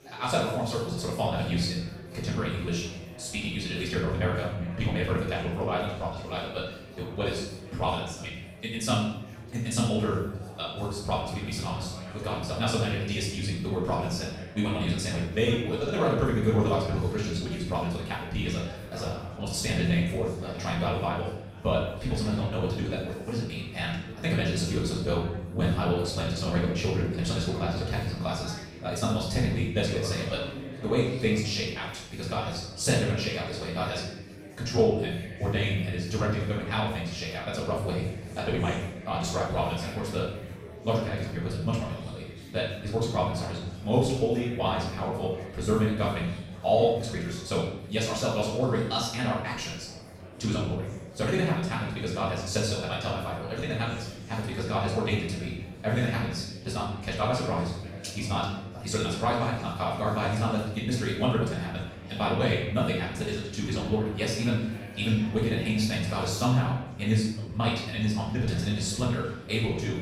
outside of reform circles. It's sort of fallen out of use in contemporary English-speaking usage, at least here in North America. I mean, people may have heard of the capital of Rhode Island, Providence, Rhode Island, but you know, what is providence? I mean. In, in some in, in some older uh, works, providence would even be synonymous with God Himself. Now, sometimes you have the deist using the word providence, and we wouldn't want to use it the same way they would. But then there were other perfectly good Orthodox biblical Christians who would use providence with a capital P as a as a almost a stand in name for uh, the triune God of the Bible. But people sometimes don't know what to do with that word. What, what does it mean? And I think I mentioned this a few episodes ago. When I will explain it to some of our young children in their Sunday school classes or catechism classes, uh, it's not the most technically best way to say it, but the way things shake out, because God has said they're going to shake out this way, and God has controlled and ordained and is directing and governing how things shake out, that's a rough way uh, that we might uh, describe providence. And of course, the larger catechism here puts it much more eloquently that. His works of providence are his most holy, wise, and powerful, preserving and governing all his creatures. So, yes, ourselves, but also ordering us and our actions to his own glory. So, everything that happens, happens because God has said so, I might tell my five year old. Everything that happens, happens because God has ordained it to be. Everything that happens does not catch God by surprise. He's not. Uh, he's certainly not surprised by it. He's not caught off guard by it. He's not left in mystery, wondering what's going to happen. And by the way, nothing happens that isn't to his own glory. Yes, even, even wicked and heinous things, God is somehow, in his might and in his omnipotence and in his splendor, able to